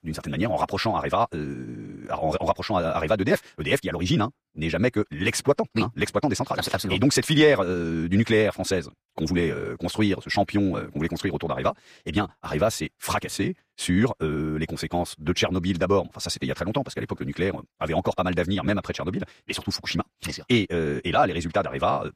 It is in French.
d'une certaine manière en rapprochant Areva, euh, en, en rapprochant Areva d'EDF, EDF qui à l'origine hein, n'est jamais que l'exploitant, oui. hein, l'exploitant des centrales. Absol- et donc cette filière euh, du nucléaire française qu'on voulait euh, construire, ce champion euh, qu'on voulait construire autour d'Areva. Eh bien, Areva s'est fracassé sur euh, les conséquences de Tchernobyl d'abord. Enfin, ça, c'était il y a très longtemps, parce qu'à l'époque, le nucléaire avait encore pas mal d'avenir, même après Tchernobyl, mais surtout Fukushima. Bien sûr. Et, euh, et là, les résultats d'Areva,